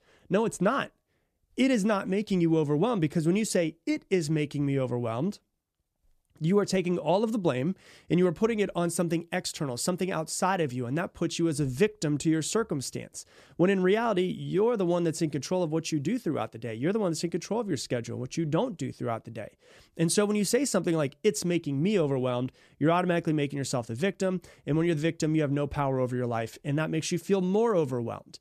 No, it's not. It is not making you overwhelmed because when you say it is making me overwhelmed, you are taking all of the blame and you are putting it on something external something outside of you and that puts you as a victim to your circumstance when in reality you're the one that's in control of what you do throughout the day you're the one that's in control of your schedule what you don't do throughout the day and so when you say something like it's making me overwhelmed you're automatically making yourself the victim and when you're the victim you have no power over your life and that makes you feel more overwhelmed